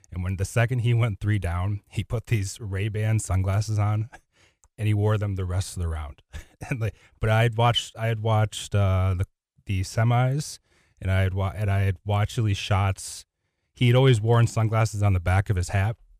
And when the second he went three down, he put these Ray-Ban sunglasses on, and he wore them the rest of the round. And like, but I had watched, I had watched uh, the the semis, and I had, wa- and I had watched these shots. He would always worn sunglasses on the back of his hat,